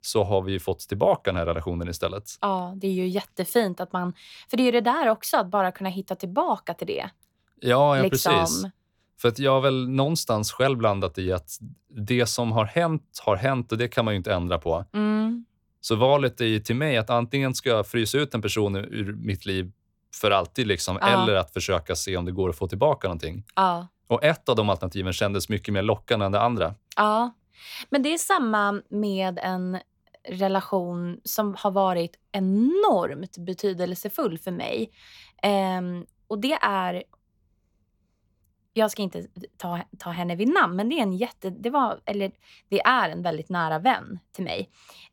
så har vi ju fått tillbaka den här relationen istället. Ja, det är ju jättefint att man... För det är ju det där också, att bara kunna hitta tillbaka till det. Ja, ja precis. För att Jag har väl någonstans själv blandat i att det som har hänt har hänt och det kan man ju inte ändra på. Mm. Så valet är ju till mig att antingen ska jag frysa ut en person ur mitt liv för alltid liksom, ja. eller att försöka se om det går att få tillbaka någonting. Ja. Och ett av de alternativen kändes mycket mer lockande än det andra. Ja, men det är samma med en relation som har varit enormt betydelsefull för mig. Ehm, och det är jag ska inte ta, ta henne vid namn, men det är en, jätte, det var, eller, det är en väldigt nära vän till mig.